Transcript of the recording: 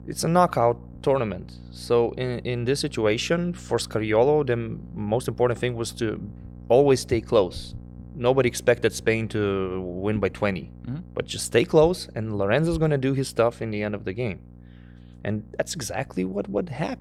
it's a knockout tournament. So, in, in this situation, for Scariolo, the m- most important thing was to always stay close. Nobody expected Spain to win by 20, mm-hmm. but just stay close, and Lorenzo's going to do his stuff in the end of the game. And that's exactly what, what